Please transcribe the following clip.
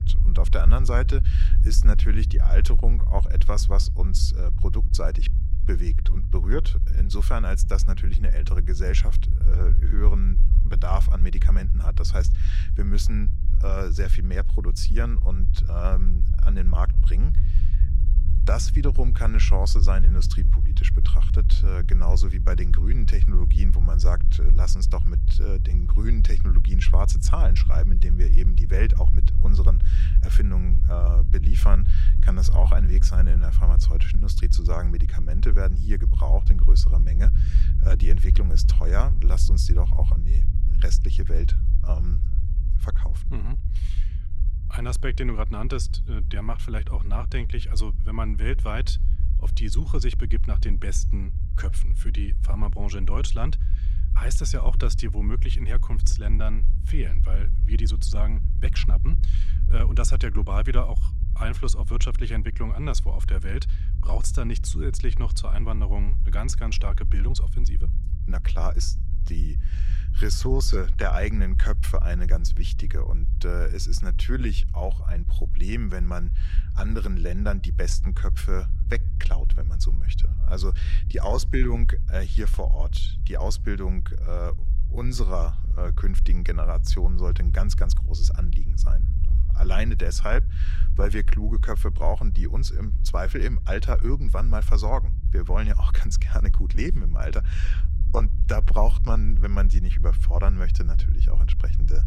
Und auf der anderen Seite ist natürlich die Alterung auch etwas, was uns äh, produktseitig bewegt und berührt, insofern als das natürlich eine ältere Gesellschaft äh, höheren Bedarf an Medikamenten hat. Das heißt, wir müssen äh, sehr viel mehr produzieren und ähm, an den Markt bringen. Das wiederum kann eine Chance sein, industriepolitisch betrachtet. Äh, genauso wie bei den grünen Technologien, wo man sagt, äh, lass uns doch mit äh, den grünen Technologien schwarze Zahlen schreiben, indem wir eben die Welt auch mit unseren Erfindungen äh, beliefern, kann das auch ein Weg sein, in der pharmazeutischen Industrie zu sagen, Medikamente werden hier gebraucht in größerer Menge, äh, die Entwicklung ist teuer, lasst uns sie doch auch an die restliche Welt ähm, verkaufen. Mhm. Ein Aspekt, den du gerade nanntest, der macht vielleicht auch nachdenklich. Also wenn man weltweit auf die Suche sich begibt nach den besten Köpfen für die Pharmabranche in Deutschland, heißt das ja auch, dass die womöglich in Herkunftsländern fehlen, weil wir die sozusagen wegschnappen. Und das hat ja global wieder auch Einfluss auf wirtschaftliche Entwicklung anderswo auf der Welt. Braucht es da nicht zusätzlich noch zur Einwanderung eine ganz, ganz starke Bildungsoffensive? Na klar ist. Die Ressource der eigenen Köpfe eine ganz wichtige. Und äh, es ist natürlich auch ein Problem, wenn man anderen Ländern die besten Köpfe wegklaut, wenn man so möchte. Also die Ausbildung äh, hier vor Ort, die Ausbildung äh, unserer äh, künftigen Generationen, sollte ein ganz, ganz großes Anliegen sein. Alleine deshalb, weil wir kluge Köpfe brauchen, die uns im Zweifel im Alter irgendwann mal versorgen. Wir wollen ja auch ganz gerne gut leben im Alter. Und da braucht man, wenn man die nicht überfordern möchte, natürlich auch entsprechende